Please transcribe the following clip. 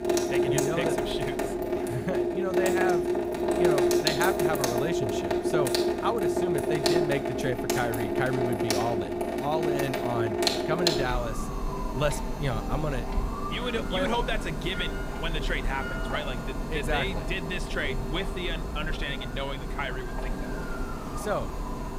Taking you his picks of shoes. you know, they have. You know they have to have a relationship, so I would assume if they did make the trade for Kyrie, Kyrie would be all in, all in on coming to Dallas. Less, you know, I'm gonna. You would you would him. hope that's a given when the trade happens, right? Like the, exactly. that they did this trade with the un- understanding and knowing that Kyrie would think that way. So,